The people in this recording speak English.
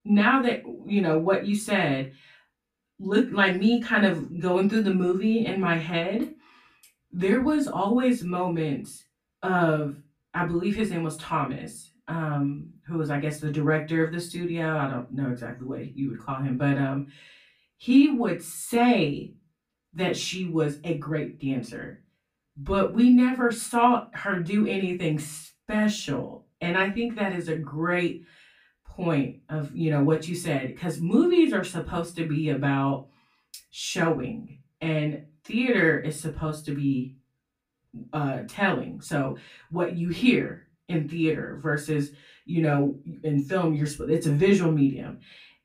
now that you know what you said. Look like me kind of going through the movie in my head. there was always moments of I believe his name was Thomas, um who was I guess the director of the studio. I don't know exactly what you would call him, but um he would say that she was a great dancer, but we never saw her do anything special. and I think that is a great. Point of you know what you said because movies are supposed to be about showing and theater is supposed to be uh telling so what you hear in theater versus you know in film you're sp- it's a visual medium